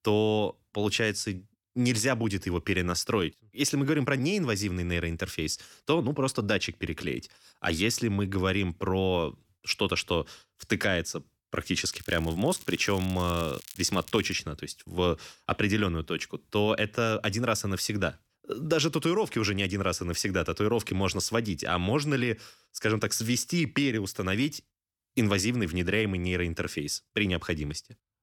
то получается нельзя будет его перенастроить. Если мы говорим про неинвазивный нейроинтерфейс, то, ну, просто датчик переклеить. А если мы говорим про что-то, что втыкается практически прямо в мозг, причем весьма точечно, то есть в определенную точку, то это один раз и навсегда. Даже татуировки уже не один раз и навсегда. Татуировки можно сводить. А можно ли, скажем так, свести и переустановить инвазивный внедряемый нейроинтерфейс при необходимости?